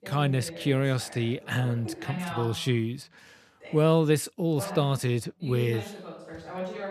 kindness curiosity and comfortable shoes well this all started with